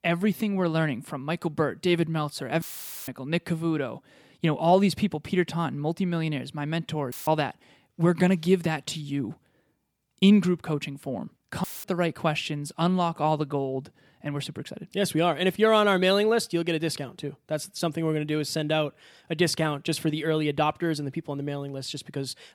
Everything we're learning from Michael Burt, David Meltzer, Evan Carmichael, Nick Cavuto, you know, all these people, Peter Taunton, multimillionaires, my mentors, all that, we're going to give that to you. In group coaching form, come with the right questions, unlock all the gold, and we're super excited. Yes, we are. And if you're on our mailing list, you'll get a discount too. That's something we're going to do: is send out a discount just for the early adopters and the people on the mailing list, just because